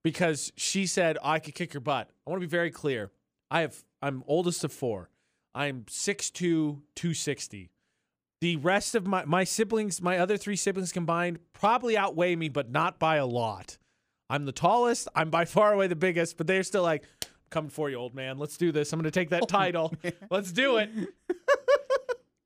Because she said oh, I could kick your butt. I want to be very clear. I have I'm oldest of four. I'm six two 260. The rest of my my siblings, my other three siblings combined, probably outweigh me, but not by a lot. I'm the tallest. I'm by far away the biggest, but they're still like, I'm coming for you, old man. Let's do this. I'm going to take that title. Oh, Let's do it."